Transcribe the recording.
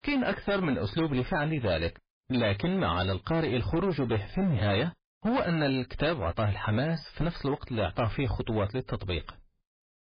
كين أكثر من أسلوب لفعل ذلك لكن ما على القارئ الخروج به في النهاية هو أن الكتاب أعطاه الحماس في نفس الوقت اللي أعطاه فيه خطوات للتطبيق